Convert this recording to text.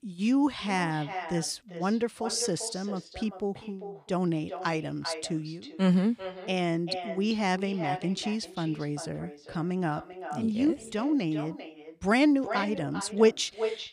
you have this wonderful system of people who donate items to you, mm-hmm. and we have a mac and cheese fundraiser coming up. And yes. you donated brand new items, which